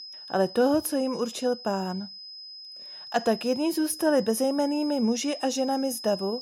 ale toho, co jim určil pán. A tak jedni zůstali bezejmenými muži a ženami z davu